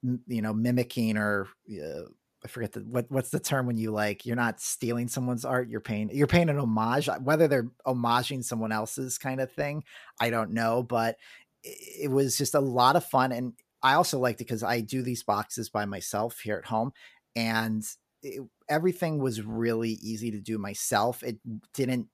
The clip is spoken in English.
m- you know mimicking or. Uh, I forget what what's the term when you like you're not stealing someone's art you're paying you're paying an homage whether they're homaging someone else's kind of thing I don't know but it was just a lot of fun and I also liked it because I do these boxes by myself here at home and everything was really easy to do myself it didn't